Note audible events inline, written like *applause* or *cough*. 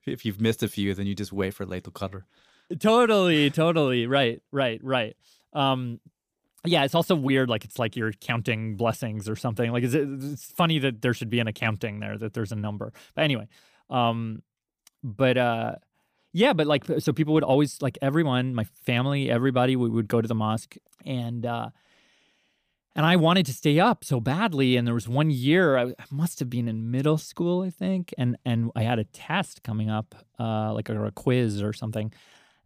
if you've missed a few then you just wait for lethal color totally totally *laughs* right right right um yeah it's also weird like it's like you're counting blessings or something like is it, it's funny that there should be an accounting there that there's a number but anyway um but uh yeah but like so people would always like everyone my family everybody we would go to the mosque and uh and I wanted to stay up so badly. And there was one year I must have been in middle school, I think. And and I had a test coming up, uh, like a, a quiz or something.